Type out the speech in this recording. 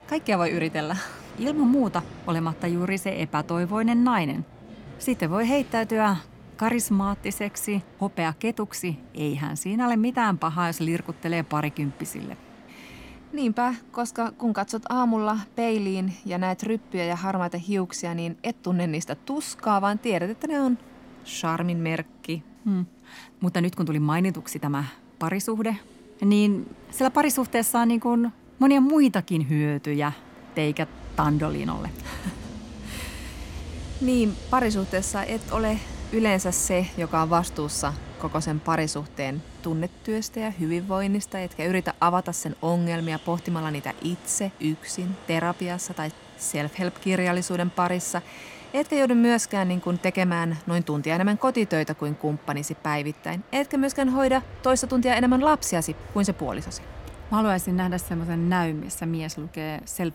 Kaikkea voi yritellä. Ilman muuta olematta juuri se epätoivoinen nainen. Sitten voi heittäytyä karismaattiseksi, ei Eihän siinä ole mitään pahaa, jos lirkuttelee parikymppisille. Niinpä, koska kun katsot aamulla peiliin ja näet ryppyjä ja harmaita hiuksia, niin et tunne niistä – tuskaa, vaan tiedät, että ne on charmin merkki. Hmm. Mutta nyt kun tuli mainituksi tämä parisuhde, niin siellä parisuhteessa on niin kuin monia muitakin hyötyjä – teikä Tandolinolle. Niin, parisuhteessa et ole yleensä se, joka on vastuussa koko sen parisuhteen tunnetyöstä ja hyvinvoinnista, etkä yritä avata sen ongelmia pohtimalla niitä itse, yksin, terapiassa tai self-help-kirjallisuuden parissa. Etkä joudu myöskään niin kuin tekemään noin tuntia enemmän kotitöitä kuin kumppanisi päivittäin. Etkä myöskään hoida toista tuntia enemmän lapsiasi kuin se puolisosi. Mä haluaisin nähdä semmoisen näy, missä mies lukee